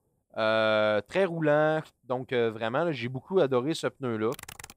Euh, très roulant. Donc, euh, vraiment, là, j'ai beaucoup adoré ce pneu-là. Mm-hmm. Euh,